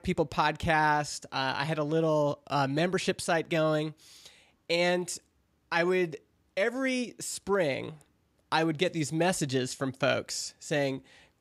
People podcast, uh, I had a little uh, membership site going, and I would every spring I would get these messages from folks saying.